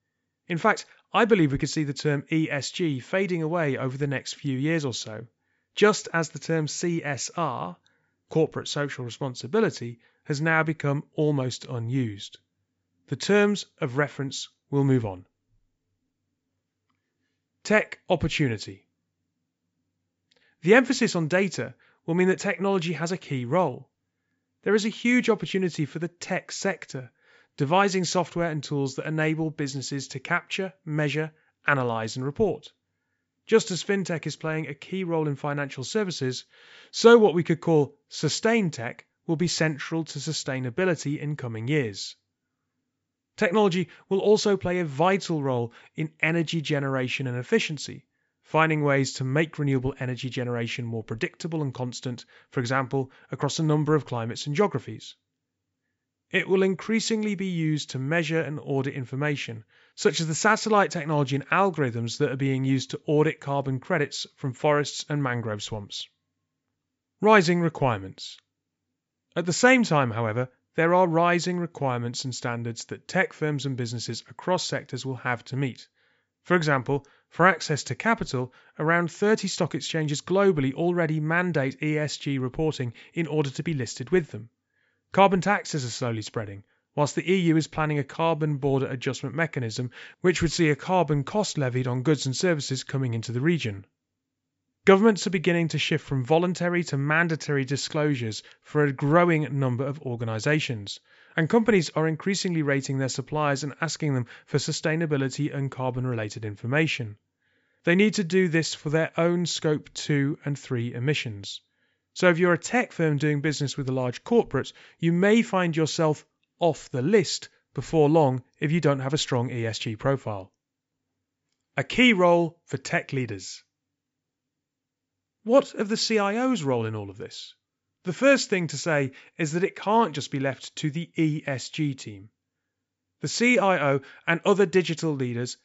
In fact, I believe we could see the term ESG fading away over the next few years or so, just as the term CSR, Corporate Social Responsibility, has now become almost unused. The terms of reference will move on. Tech Opportunity. The emphasis on data will mean that technology has a key role. There is a huge opportunity for the tech sector, devising software and tools that enable businesses to capture, measure, analyse, and report. Just as fintech is playing a key role in financial services, so what we could call sustain tech will be central to sustainability in coming years. Technology will also play a vital role in energy generation and efficiency. Finding ways to make renewable energy generation more predictable and constant, for example, across a number of climates and geographies. It will increasingly be used to measure and audit information, such as the satellite technology and algorithms that are being used to audit carbon credits from forests and mangrove swamps. Rising requirements. At the same time, however, there are rising requirements and standards that tech firms and businesses across sectors will have to meet. For example, For access to capital, around 30 stock exchanges globally already mandate ESG reporting in order to be listed with them. Carbon taxes are slowly spreading, whilst the EU is planning a carbon border adjustment mechanism, which would see a carbon cost levied on goods and services coming into the region. Governments are beginning to shift from voluntary to mandatory disclosures for a growing number of organisations, and companies are increasingly rating their suppliers and asking them for sustainability and carbon related information. They need to do this for their own scope 2 and 3 emissions. So, if you're a tech firm doing business with a large corporate, you may find yourself off the list before long if you don't have a strong ESG profile. A key role for tech leaders. What of the CIO's role in all of this? The first thing to say is that it can't just be left to the ESG team. The CIO and other digital leaders